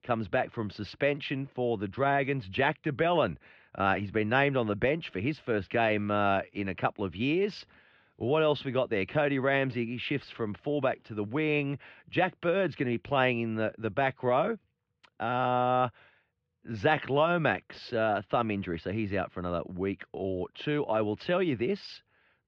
comes back from suspension for the Dragons. Jack DeBellin, uh, he's been named on the bench for his first game uh, in a couple of years. What else we got there? Cody Ramsey shifts from fullback to the wing. Jack Bird's going to be playing in the, the back row. Uh, Zach Lomax, uh, thumb injury. So he's out for another week or two. I will tell you this